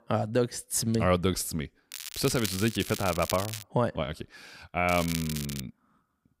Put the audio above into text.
hot dog stimé. Un hot dog stimé. Puis ça, ça veut-tu dire qu'il est fait à la vapeur? Oui. Ouais, OK. Um...